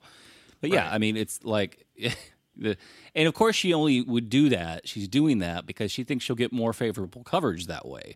But right. yeah, I mean, it's like, the, and of course, she only would do that. She's doing that because she thinks she'll get more favorable coverage that way.